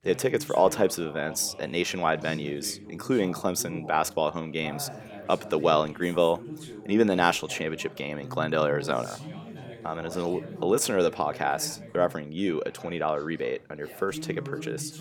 They have tickets for all types of events at nationwide venues, including Clemson basketball home games up at the Well in Greenville, and even the national championship game in Glendale, Arizona. Um, and as a, a listener of the podcast they're offering you a $20 rebate on your first ticket purchase